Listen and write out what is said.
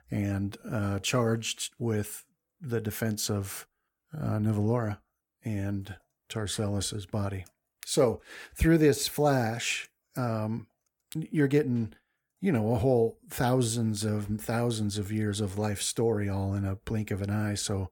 and uh, charged with the defense of uh, nivalora and Tarcellus's body. So through this flash. Um, you're getting, you know, a whole thousands of thousands of years of life story all in a blink of an eye. So,